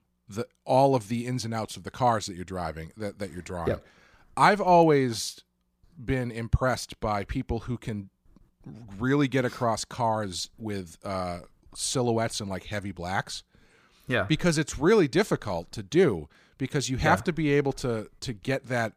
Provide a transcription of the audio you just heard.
the all of the ins and outs of the cars that you're driving that that you're drawing. Yep. I've always been impressed by people who can really get across cars with uh, silhouettes and like heavy blacks, yeah because it's really difficult to do because you yeah. have to be able to to get that